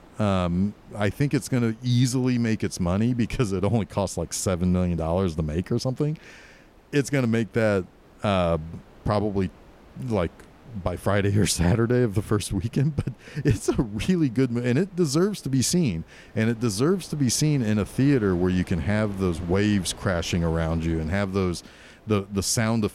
Um, I think it's going to easily make its money because it only costs like seven million dollars to make or something, it's going to make that uh probably like by Friday or Saturday of the first weekend but it's a really good movie and it deserves to be seen and it deserves to be seen in a theater where you can have those waves crashing around you and have those the the sound